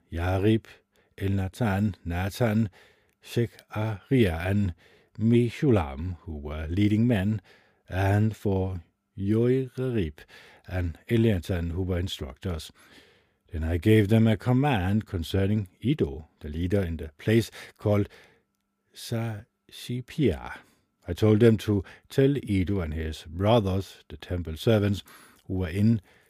Yarib, El Nathan, Nathan, Shek and Mishulam, who were leading men, and for Yoirib and Eliatan, who were instructors. Then I gave them a command concerning Ido, the leader in the place called. I told them to tell Edu and his brothers, the temple servants who were in